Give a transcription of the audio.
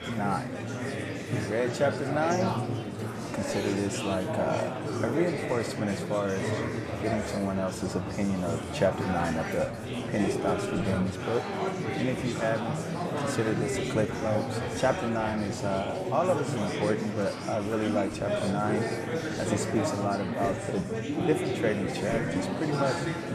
nine. If you read chapter nine, consider this like uh, a reinforcement as far as getting someone else's opinion of chapter nine of the Penny Stocks for Dummies book. And if you haven't, consider this a cliff notes. Chapter nine is uh, all of it is important, but I really like chapter nine as it speaks a lot about the different trading strategies, pretty much